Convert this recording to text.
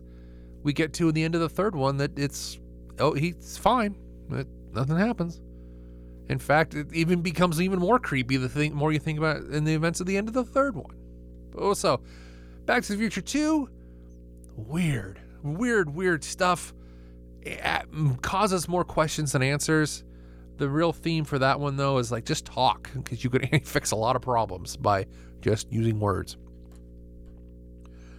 we get to in the end of the third one that it's, Oh, he's fine. It, nothing happens. In fact, it even becomes even more creepy. The thing, more you think about, it in the events of the end of the third one. So, Back to the Future Two, weird, weird, weird stuff, it causes more questions than answers. The real theme for that one, though, is like just talk because you could fix a lot of problems by just using words.